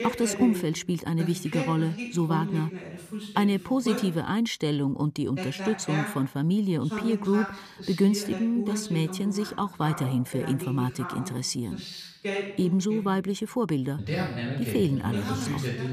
Auch das Umfeld spielt eine wichtige Rolle, so Wagner. Eine positive Einstellung und die Unterstützung von Familie und Peer Group begünstigen, dass Mädchen sich auch weiterhin für Informatik interessieren. Ebenso weibliche Vorbilder, die fehlen allerdings oft.